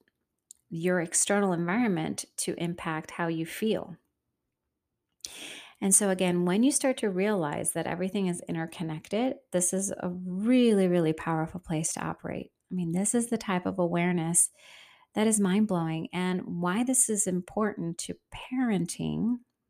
your external environment to impact how you feel? And so again when you start to realize that everything is interconnected this is a really really powerful place to operate. I mean this is the type of awareness that is mind-blowing and why this is important to parenting